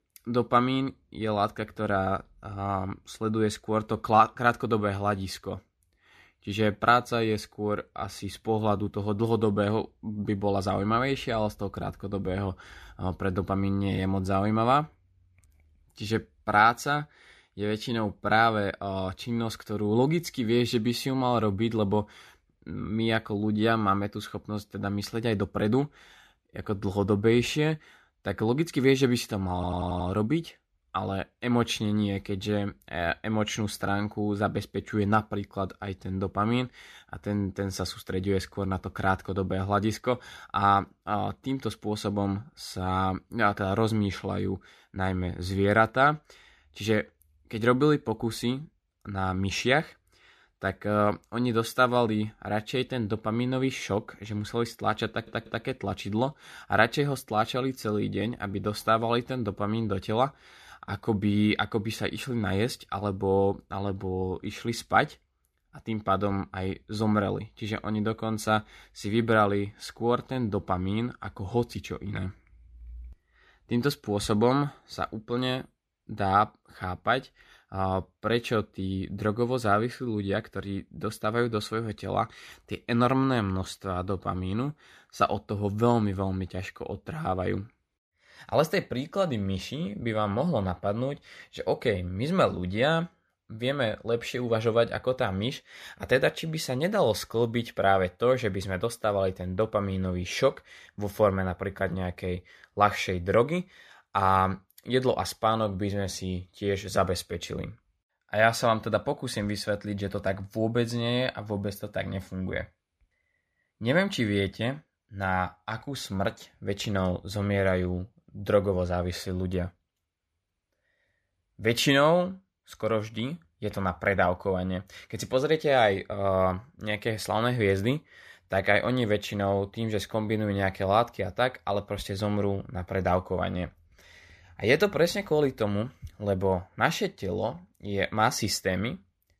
dopamín je látka, ktorá sleduje skôr to krátkodobé hľadisko. Čiže práca je skôr asi z pohľadu toho dlhodobého by bola zaujímavejšia, ale z toho krátkodobého pre dopamín nie je moc zaujímavá. Čiže práca je väčšinou práve činnosť, ktorú logicky vieš, že by si ju mal robiť, lebo my ako ľudia máme tú schopnosť teda myslieť aj dopredu, ako dlhodobejšie. Tak logicky vieš, že by si to mal robiť, ale emočne nie, keďže emočnú stránku zabezpečuje napríklad aj ten dopamín a ten, ten sa sústrediuje skôr na to krátkodobé hľadisko. A týmto spôsobom sa teda rozmýšľajú najmä zvieratá. Čiže keď robili pokusy na myšiach, tak uh, oni dostávali radšej ten dopamínový šok, že museli stláčať také tlačidlo a radšej ho stláčali celý deň, aby dostávali ten dopamín do tela, ako by, ako by sa išli najesť alebo, alebo išli spať a tým pádom aj zomreli. Čiže oni dokonca si vybrali skôr ten dopamín ako čo iné. Týmto spôsobom sa úplne dá chápať, prečo tí drogovo závislí ľudia, ktorí dostávajú do svojho tela tie enormné množstva dopamínu, sa od toho veľmi, veľmi ťažko otrávajú. Ale z tej príklady myši by vám mohlo napadnúť, že ok, my sme ľudia, vieme lepšie uvažovať ako tá myš a teda či by sa nedalo sklbiť práve to, že by sme dostávali ten dopamínový šok vo forme napríklad nejakej ľahšej drogy a Jedlo a spánok by sme si tiež zabezpečili. A ja sa vám teda pokúsim vysvetliť, že to tak vôbec nie je a vôbec to tak nefunguje. Neviem, či viete, na akú smrť väčšinou zomierajú drogovo závislí ľudia. Väčšinou, skoro vždy, je to na predávkovanie. Keď si pozriete aj uh, nejaké slavné hviezdy, tak aj oni väčšinou tým, že skombinujú nejaké látky a tak, ale proste zomru na predávkovanie. A je to presne kvôli tomu, lebo naše telo je, má systémy,